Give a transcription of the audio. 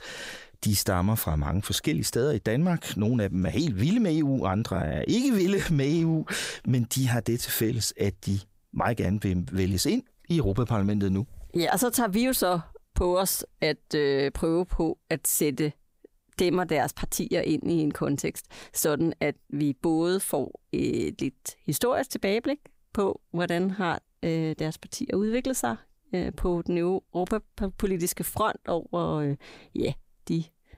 De stammer fra mange forskellige steder i Danmark. Nogle af dem er helt vilde med EU, andre er ikke vilde med EU. Men de har det til fælles, at de meget gerne vil vælges ind i Europaparlamentet nu. Ja, og så tager vi jo så på os at øh, prøve på at sætte dæmmer deres partier ind i en kontekst, sådan at vi både får et lidt historisk tilbageblik på, hvordan har deres partier udviklet sig på den europapolitiske front over, ja, de